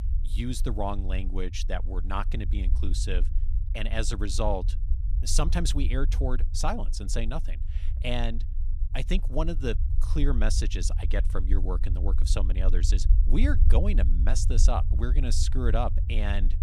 use the wrong language, that we're not going to be inclusive. And as a result, Sometimes we err toward silence and say nothing. And I think one of the clear messages I get from your work and the work of so many others is we are going to mess this up. We're going to screw it up. And